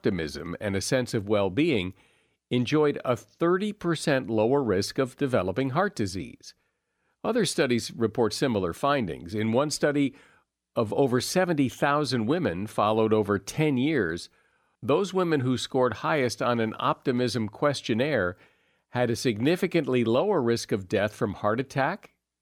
and a sense of well being enjoyed a 30% lower risk of developing heart disease. Other studies report similar findings. In one study of over 70,000 women followed over 10 years, those women who scored highest on an optimism questionnaire had a significantly lower risk of death from heart attack.